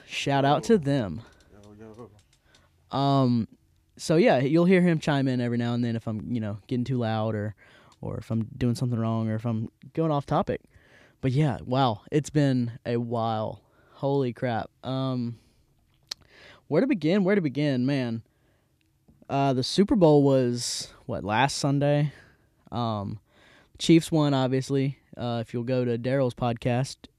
shout out to them. Um, so yeah, you'll hear him chime in every now and then if I'm, you know, getting too loud or, or if I'm doing something wrong or if I'm going off topic. But yeah, wow, it's been a while. Holy crap. Um Where to begin? Where to begin, man. Uh The Super Bowl was what last Sunday. Um, Chiefs won, obviously. Uh, if you'll go to Daryl's podcast,